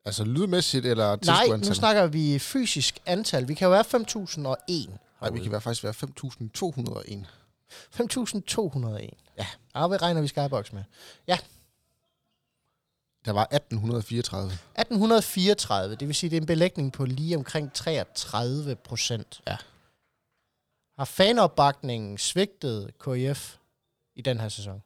Altså lydmæssigt eller tidskoantal? Nej, nu snakker vi fysisk antal. Vi kan jo være 5.001. Nej, vi kan faktisk være 5.201. 5.201? Ja. Hvad regner vi Skybox med? Ja. Der var 1.834. 1.834. Det vil sige, det er en belægning på lige omkring 33 procent. Ja. Har fanopbakningen svigtet KF i den her sæson?